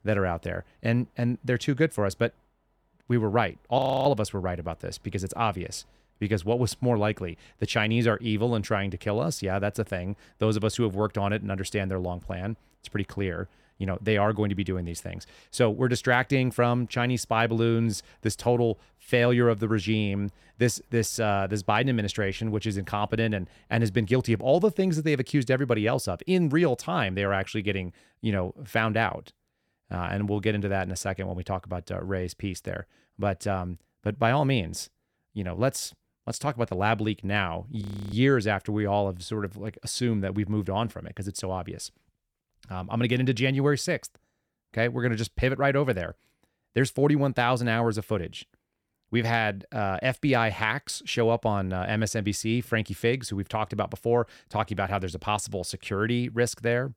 that are out there, and and they're too good for us. But we were right. All of us were right about this because it's obvious. Because what was more likely, the Chinese are evil and trying to kill us? Yeah, that's a thing. Those of us who have worked on it and understand their long plan, it's pretty clear you know they are going to be doing these things so we're distracting from chinese spy balloons this total failure of the regime this this uh, this biden administration which is incompetent and and has been guilty of all the things that they've accused everybody else of in real time they are actually getting you know found out uh, and we'll get into that in a second when we talk about uh, ray's piece there but um, but by all means you know let's let's talk about the lab leak now years after we all have sort of like assumed that we've moved on from it because it's so obvious um, I'm going to get into January 6th. Okay, we're going to just pivot right over there. There's 41,000 hours of footage. We've had uh, FBI hacks show up on uh, MSNBC. Frankie Figgs, who we've talked about before, talking about how there's a possible security risk there,